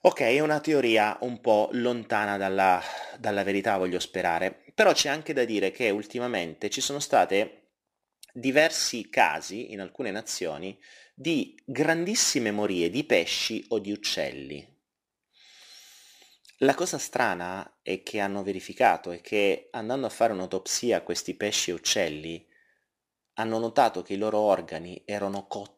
Ok, è una teoria un po' lontana dalla, dalla verità, voglio sperare, però c'è anche da dire che ultimamente ci sono stati diversi casi in alcune nazioni di grandissime morie di pesci o di uccelli. La cosa strana è che hanno verificato, è che andando a fare un'autopsia a questi pesci e uccelli, hanno notato che i loro organi erano